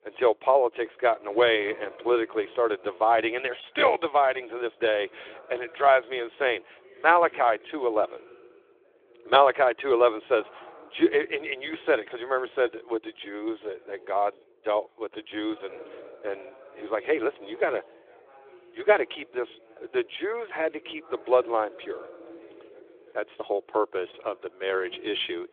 until politics got in the way and politically started dividing and they're still dividing to this day yeah. and it drives me insane malachi 2.11 Malachi 2.11 says, and you said it, because you remember you said with the Jews that God dealt with the Jews and and he was like, hey, listen, you gotta, you gotta keep this. The Jews had to keep the bloodline pure. That's the whole purpose of the marriage issue